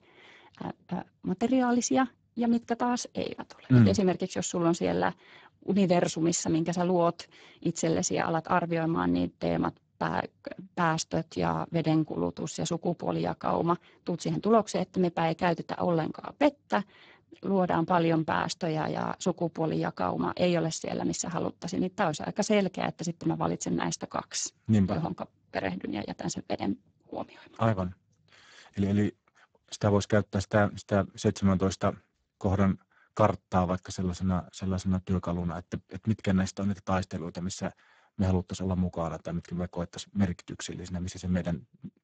ää, ää, materiaalisia. Ja mitkä taas eivät ole. Mm. Esimerkiksi jos sulla on siellä universumissa, minkä sä luot itsellesi ja alat arvioimaan niin teemat, päästöt ja vedenkulutus ja sukupuolijakauma, tuut siihen tulokseen, että mepä ei käytetä ollenkaan vettä, luodaan paljon päästöjä ja sukupuolijakauma ei ole siellä, missä haluttaisiin. Niin tämä olisi aika selkeä, että sitten mä valitsen näistä kaksi, Niinpä. johonka perehdyn ja jätän sen veden huomioimaan. Aivan. Eli, eli sitä voisi käyttää sitä, sitä 17 kohdan karttaa vaikka sellaisena, sellaisena työkaluna, että, että, mitkä näistä on niitä taisteluita, missä me haluttaisiin olla mukana tai mitkä me koettaisiin merkityksellisinä, missä se meidän